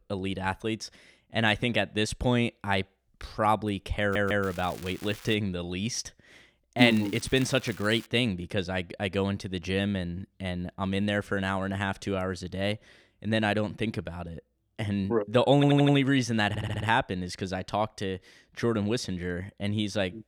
elite athletes and I think at this point I probably care about weightlifting the least. And mm-hmm. it's been such a great thing because I, I go into the gym and, and I'm in there for an hour and a half, two hours a day, and then I don't think about it. And right. the only reason that happened is because I talked to Jordan Wissinger and he's like,